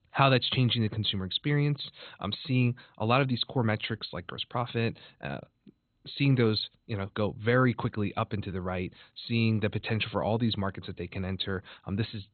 how that's changing the consumer experience. I'm um, seeing a lot of these core metrics like gross profit, uh, seeing those you know go very quickly up into the right, seeing the potential for all these markets that they can enter. Um, this is